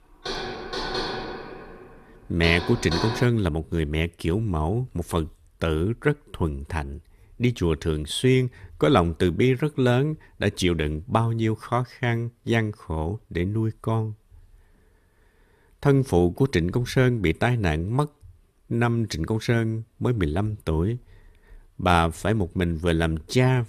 mẹ của trịnh công sơn là một người mẹ kiểu mẫu một phần tử rất thuần thành đi chùa thường xuyên, có lòng từ bi rất lớn, đã chịu đựng bao nhiêu khó khăn, gian khổ để nuôi con. Thân phụ của Trịnh Công Sơn bị tai nạn mất năm Trịnh Công Sơn mới 15 tuổi. Bà phải một mình vừa làm cha